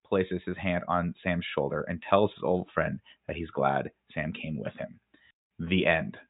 places his hand on Sam's shoulder and tells his old friend that he's glad Sam came with him. The end